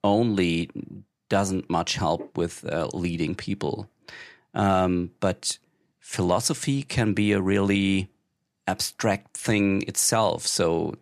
only doesn't much help with uh, leading people, um, but philosophy can be a really Abstract thing itself, so